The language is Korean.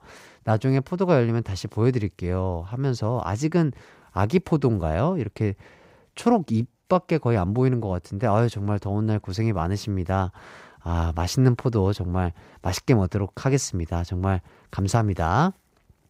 나중에 포도가 열리면 다시 보여드릴게요. 하면서 아직은 아기 포도인가요? 이렇게 초록 잎밖에 거의 안 보이는 것 같은데, 아유, 정말 더운 날 고생이 많으십니다. 아, 맛있는 포도 정말 맛있게 먹도록 하겠습니다. 정말 감사합니다.